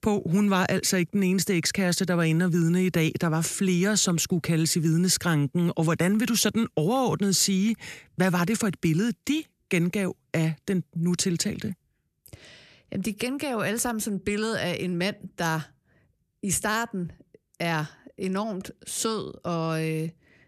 på, hun var altså ikke den eneste ekskæreste, der var inde og vidne i dag. Der var flere, som skulle kaldes i vidneskranken, og hvordan vil du sådan overordnet sige, hvad var det for et billede, de gengav af den nu tiltalte? Jamen, de gengav jo alle sammen sådan et billede af en mand, der i starten er enormt sød og, øh,